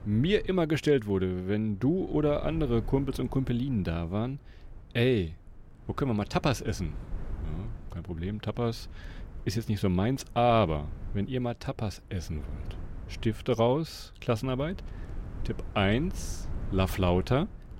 mir immer gestellt wurde, wenn du oder andere Kumpels und Kumpelinen da waren, ey, wo können wir mal Tapas essen? Ja, kein Problem, Tapas ist jetzt nicht so meins, aber. Wenn ihr mal Tapas essen wollt, Stifte raus, Klassenarbeit. Tipp 1, La Flauta.